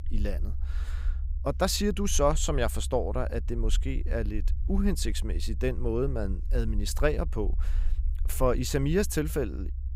i landet. Og der siger du så, som jeg forstår dig, at det måske er lidt uhensigtsmæssigt, den måde, man administrerer på. For i Samias tilfælde,